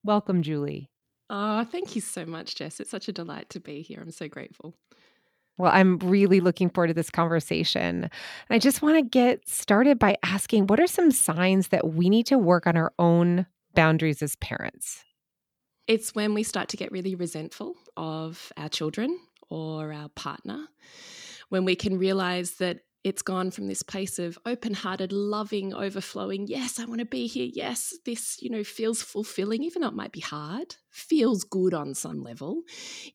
Welcome, Julie. Oh, thank you so much, Jess. It's such a delight to be here. I'm so grateful. Well, I'm really looking forward to this conversation. I just want to get started by asking what are some signs that we need to work on our own boundaries as parents? It's when we start to get really resentful of our children or our partner, when we can realize that it's gone from this place of open-hearted loving overflowing yes i want to be here yes this you know feels fulfilling even though it might be hard feels good on some level